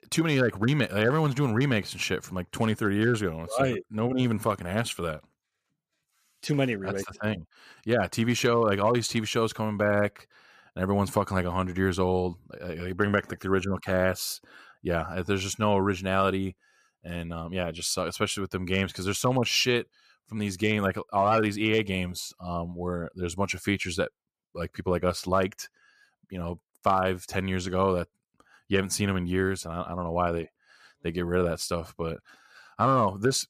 Too many like remakes, like, everyone's doing remakes and shit from like 20, 30 years ago. Right. Like, no one even fucking asked for that. Too many remakes. That's the thing. Yeah, TV show, like all these TV shows coming back and everyone's fucking like 100 years old. Like, they bring back like, the original cast. Yeah, there's just no originality. And um, yeah, just especially with them games because there's so much shit from these games, like a lot of these EA games um, where there's a bunch of features that like people like us liked, you know, five, ten years ago that. You haven't seen them in years, and I, I don't know why they, they get rid of that stuff. But I don't know this